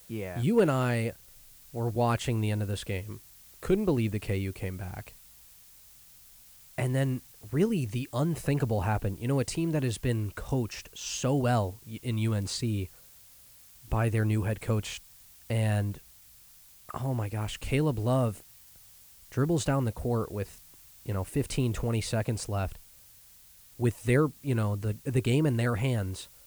yeah you and i were watching the end of this game couldn't believe the ku came back and then really the unthinkable happened you know a team that has been coached so well in unc by their new head coach and oh my gosh Caleb Love dribbles down the court with you know 15 20 seconds left with their you know the the game in their hands